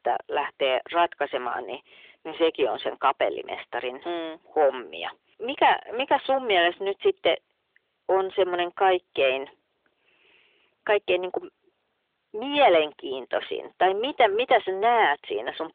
lähtee ratkaisemaan, niin, niin sekin on sen kapellimestarin hmm. hommia. Mikä, mikä sun mielestä nyt sitten on semmoinen kaikkein... kaikkein niin kuin mielenkiintoisin tai mitä, mitä sä näet siinä sun